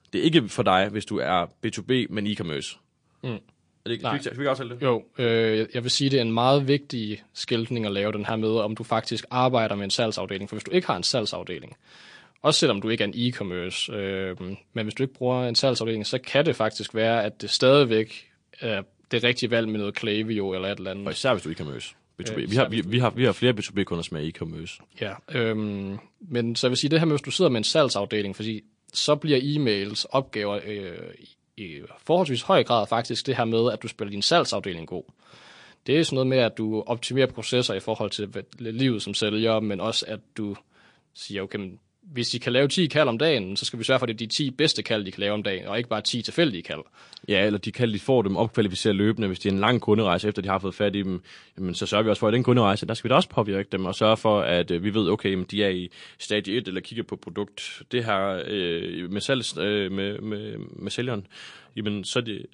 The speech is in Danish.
det er ikke for dig, hvis du er B2B, men e-commerce. Mm. Er det kan ikke vigtigt? Øh, jeg vil sige, det er en meget vigtig skældning at lave den her med, om du faktisk arbejder med en salgsafdeling, for hvis du ikke har en salgsafdeling, også selvom du ikke er en e-commerce, øh, men hvis du ikke bruger en salgsafdeling, så kan det faktisk være, at det stadigvæk er det rigtige valg med noget klævejo eller et eller andet. Og især hvis du er e-commerce. B2B. Æh, vi, har, vi, vi, har, vi har flere B2B-kunder, som er e-commerce. Ja, øhm, men så jeg vil jeg sige det her med, hvis du sidder med en salgsafdeling, fordi så bliver e-mails opgaver øh, i forholdsvis høj grad faktisk det her med, at du spiller din salgsafdeling god. Det er sådan noget med, at du optimerer processer i forhold til livet som sælger, men også at du siger, jo, okay, hvis de kan lave 10 kald om dagen, så skal vi sørge for, at det er de 10 bedste kald, de kan lave om dagen, og ikke bare 10 tilfældige kald. Ja, eller de kald, de får dem opkvalificeret løbende. Hvis det er en lang kunderejse, efter de har fået fat i dem, Jamen, så sørger vi også for, at i den kunderejse, der skal vi da også påvirke dem og sørge for, at vi ved, at okay, de er i stadie 1, eller kigger på produktet. Det her med, salg, med, med, med sælgeren. Jamen, så, er det,